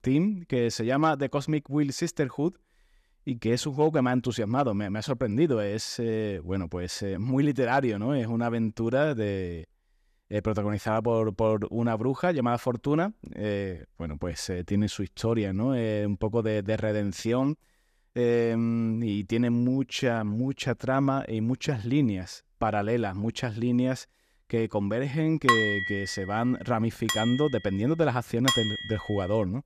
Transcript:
Team que se llama The Cosmic Will Sisterhood y que es un juego que me ha entusiasmado, me, me ha sorprendido. Es eh, bueno pues eh, muy literario, ¿no? Es una aventura de, eh, protagonizada por, por una bruja llamada Fortuna. Eh, bueno pues eh, tiene su historia, ¿no? eh, Un poco de, de redención eh, y tiene mucha mucha trama y muchas líneas paralelas, muchas líneas que convergen, que, que se van ramificando, dependiendo de las acciones del, del jugador. ¿no?